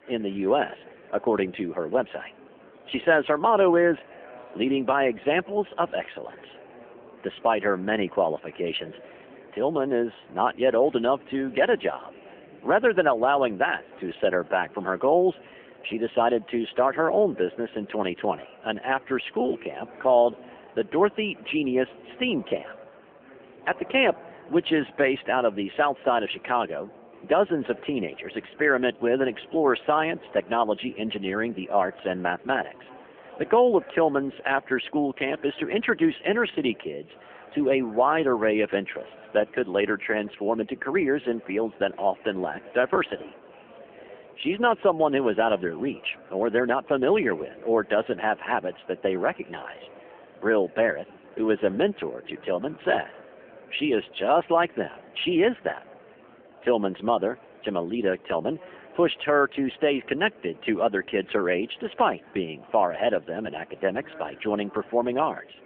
in the U.S., according to her website. She says her motto is Leading by Examples of Excellence. Despite her many qualifications, Tillman is not yet old enough to get a job. Rather than allowing that to set her back from her goals, she decided to start her own business in 2020, an after school camp called the Dorothy Genius Steam Camp. At the camp, which is based out of the south side of Chicago, dozens of teenagers experiment with and explore science, technology, engineering, the arts, and mathematics. The goal of Tillman's after school camp is to introduce inner city kids to a wide array of interests that could later transform into careers in fields that often lack diversity. She's not someone who is out of their reach, or they're not familiar with, or doesn't have habits that they recognize. Brill Barrett, who is a mentor to Tillman, said, She is just like them. She is them. Tillman's mother, Jamalita Tillman pushed her to stay connected to other kids her age despite being far ahead of them in academics by joining performing arts.